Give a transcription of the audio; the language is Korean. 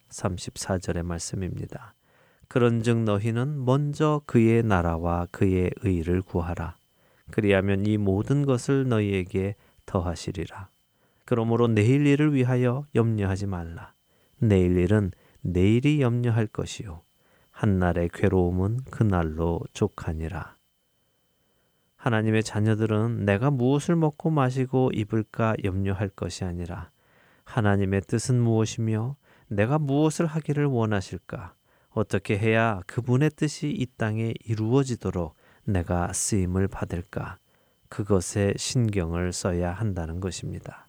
34절의 말씀입니다. 그런 즉 너희는 먼저 그의 나라와 그의 의의를 구하라. 그리하면 이 모든 것을 너희에게 더하시리라. 그러므로 내일 일을 위하여 염려하지 말라. 내일 일은 내일이 염려할 것이요. 한날의 괴로움은 그날로 족하니라. 하나님의 자녀들은 내가 무엇을 먹고 마시고 입을까 염려할 것이 아니라 하나님의 뜻은 무엇이며 내가 무엇을 하기를 원하실까? 어떻게 해야 그분의 뜻이 이 땅에 이루어지도록 내가 쓰임을 받을까? 그것에 신경을 써야 한다는 것입니다.